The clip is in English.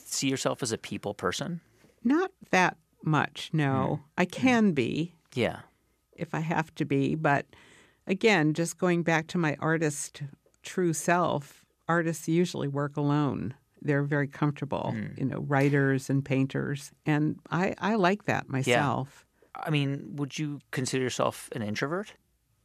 see yourself as a people person? Not that much. No, mm. I can mm. be. Yeah, if I have to be. But again, just going back to my artist true self artists usually work alone they're very comfortable mm. you know writers and painters and i, I like that myself yeah. i mean would you consider yourself an introvert